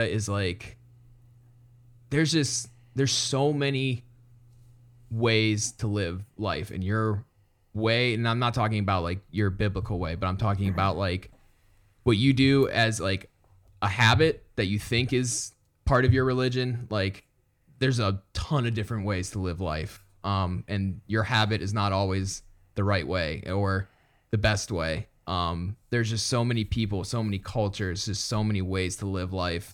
is like there's just there's so many ways to live life in your way and i'm not talking about like your biblical way but i'm talking about like what you do as like a habit that you think is part of your religion like there's a ton of different ways to live life um, and your habit is not always the right way or the best way. Um, there's just so many people, so many cultures, just so many ways to live life